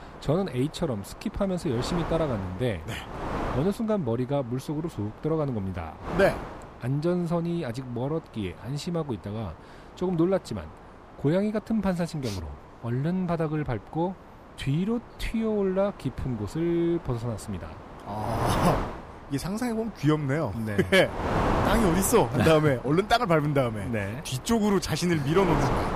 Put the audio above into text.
저는 A처럼 스킵하면서 열심히 따라갔는데, 네. 어느 순간 머리가 물속으로 쑥 들어가는 겁니다. 네. 안전선이 아직 멀었기에 안심하고 있다가 조금 놀랐지만, 고양이 같은 반사신경으로 얼른 바닥을 밟고 뒤로 튀어올라 깊은 곳을 벗어났습니다. 아, 어, 이게 상상해 보면 귀엽네요. 네. 땅이 어딨어한 다음에 얼른 땅을 밟은 다음에 네. 뒤쪽으로 자신을 밀어 놓는다.